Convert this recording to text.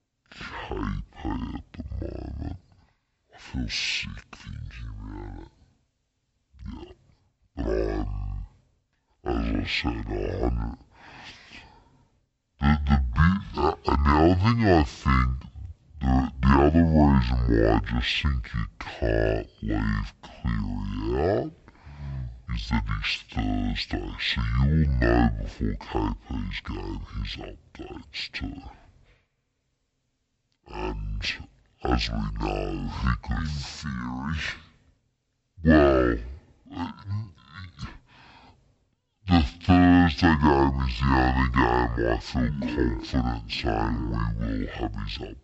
KP at the moment. I feel sick thinking about it. Yeah, but I'm, as I said, hundred. The the bit, and the other thing I think the the other reason why I just think you can't leave Cleary out mm. is that he's Thursday, so you will know before KP's game his updates too. And as we know, he could in theory. Well, the Thursday game is the only game I feel yeah. confident saying yeah. we will have his